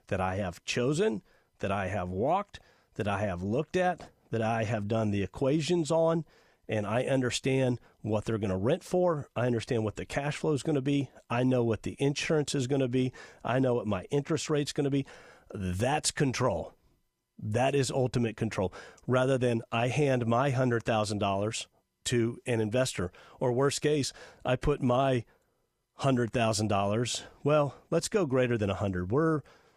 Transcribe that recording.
that I have chosen, that I have walked, that I have looked at, that I have done the equations on, and I understand what they're going to rent for. I understand what the cash flow is going to be. I know what the insurance is going to be. I know what my interest rate is going to be. That's control. That is ultimate control. Rather than I hand my hundred thousand dollars to an investor, or worst case, I put my hundred thousand dollars. Well, let's go greater than hundred. We're